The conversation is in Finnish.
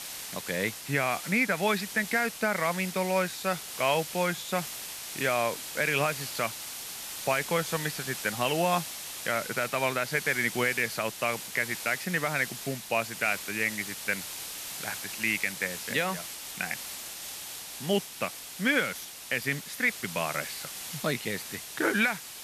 Okei. Okay. Ja niitä voi sitten käyttää ravintoloissa, kaupoissa ja erilaisissa paikoissa, missä sitten haluaa. Ja tämä, tavallaan tämä seteli edessä auttaa käsittääkseni vähän niin pumppaa sitä, että jengi sitten lähtisi liikenteeseen Joo. ja näin. Mutta myös esim. strippibaareissa. Oikeasti. Kyllä.